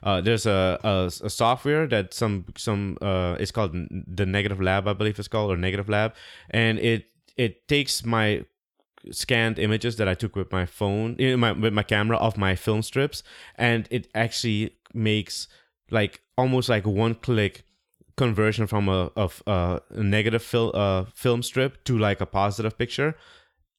there's a, a, a software that some some uh it's called the Negative Lab, I believe it's called or Negative Lab, and it it takes my scanned images that I took with my phone, my with my camera off my film strips, and it actually makes like. Almost like one click conversion from a of uh, a negative film uh, film strip to like a positive picture,